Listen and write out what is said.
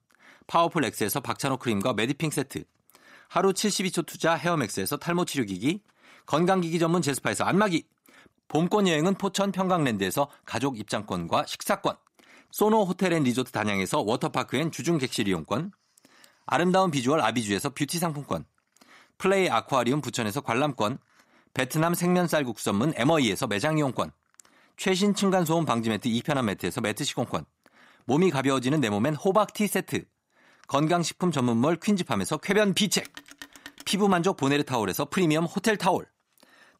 파워풀 엑스에서 박찬호 크림과 메디핑 세트. 하루 72초 투자 헤어맥스에서 탈모 치료기기 건강기기 전문 제스파에서 안마기 봄권 여행은 포천 평강랜드에서 가족 입장권과 식사권 소노호텔앤리조트 단양에서 워터파크엔 주중 객실 이용권 아름다운 비주얼 아비주에서 뷰티 상품권 플레이 아쿠아리움 부천에서 관람권 베트남 생면쌀국수전문 M.O.E에서 매장 이용권 최신 층간 소음 방지 매트 이편한 매트에서 매트 시공권 몸이 가벼워지는 내 몸엔 호박티 세트 건강식품 전문몰 퀸즈팜에서 쾌변 비책 피부 만족 보네르 타올에서 프리미엄 호텔 타올.